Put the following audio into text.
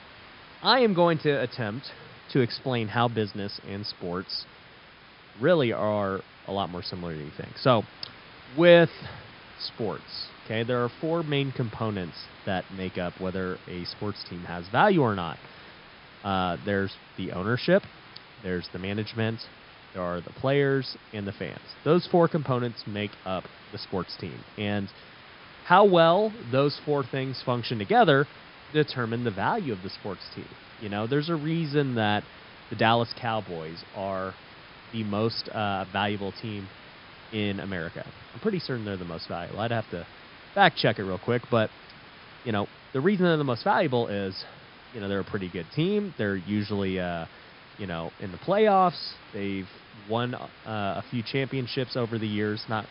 I am going to attempt to explain how business and sports really are a lot more similar than you think. So, with sports, okay, there are four main components that make up whether a sports team has value or not uh, there's the ownership, there's the management. There are the players and the fans those four components make up the sports team, and how well those four things function together determine the value of the sports team? You know, there's a reason that the Dallas Cowboys are the most uh valuable team in America. I'm pretty certain they're the most valuable, I'd have to fact check it real quick, but you know, the reason they're the most valuable is you know, they're a pretty good team, they're usually uh you know in the playoffs they've won uh, a few championships over the years not